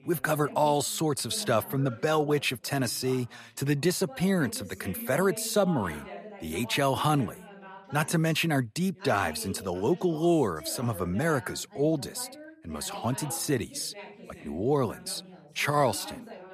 We've covered all sorts of stuff from the Bell Witch of Tennessee to the disappearance of the Confederate submarine, the H.L. Hunley. Not to mention our deep dives into the local lore of some of America's oldest and most haunted cities, like New Orleans, Charleston,